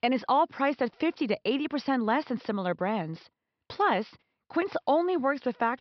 And is all priced at 50 to 80% less than similar brands. Plus, Quince only works with